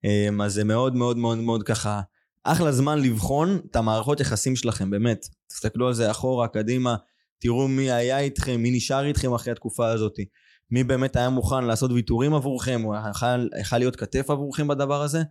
אז זה מאוד מאוד מאוד מאוד ככה... אחלה זמן לבחון את המערכות יחסים שלכם, באמת. תסתכלו על זה אחורה, קדימה, תראו מי היה איתכם, מי נשאר איתכם אחרי התקופה הזאת, מי באמת היה מוכן לעשות ויתורים עבורכם, או היה להיות כתף עבורכם בדבר הזה,